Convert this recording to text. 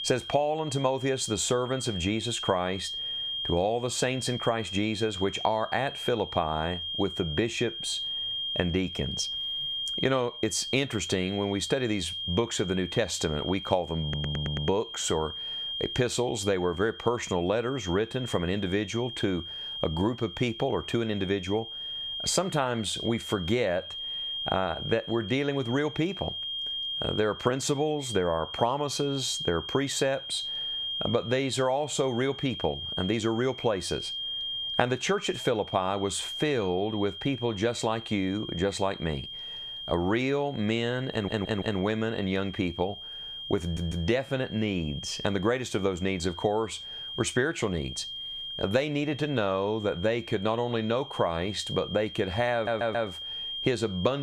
says, Paul and Timotheus, the servants of Jesus Christ, to all the saints in Christ Jesus, which are at Philippi with the bishops and deacons. You know, it's interesting when we study these books of the New Testament, we call them books or Epistles, they were very personal letters written from an individual to a group of people or to an individual. Sometimes we forget uh, that we're dealing with real people. Uh, there are principles, there are promises, there are precepts, but these are also real people and these are real places. And the church at Philippi was filled with people just like you, just like me, a real men and women and young people. With definite needs, and the greatest of those needs, of course, were spiritual needs. They needed to know that they could not only know Christ, but they could have His